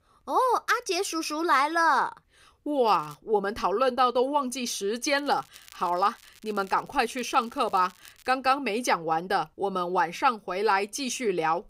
。哦，阿杰叔叔来了。哇，我们讨论到都忘记时间了。好了，你们赶快去上课吧。刚刚没讲完的，我们晚上回来继续聊